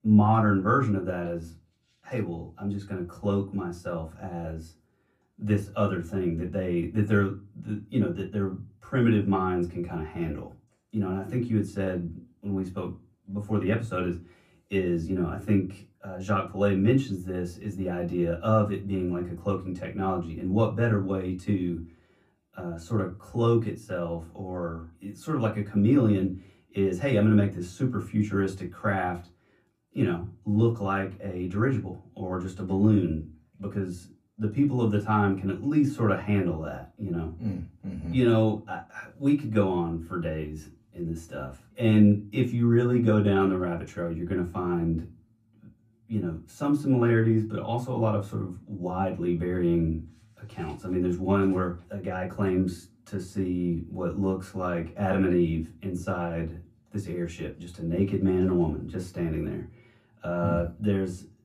modern version of that is, "Hey, well, I'm just going to cloak myself as." this other thing that they that their the, you know that their primitive minds can kind of handle you know and i think you had said when we spoke before the episode is is you know i think uh jacques palais mentions this is the idea of it being like a cloaking technology and what better way to uh sort of cloak itself or it's sort of like a chameleon is hey i'm gonna make this super futuristic craft you know look like a dirigible or just a balloon because the people of the time can at least sort of handle that, you know? Mm, mm-hmm. You know, I, we could go on for days in this stuff. And if you really go down the rabbit trail, you're going to find, you know, some similarities, but also a lot of sort of widely varying accounts. I mean, there's one where a guy claims to see what looks like Adam and Eve inside this airship, just a naked man and a woman just standing there. Uh, mm. There's